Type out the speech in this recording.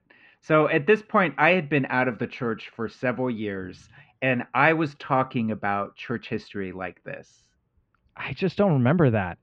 So at this point, I had been out of the church for several years and I was talking about church history like this. I just don't remember that.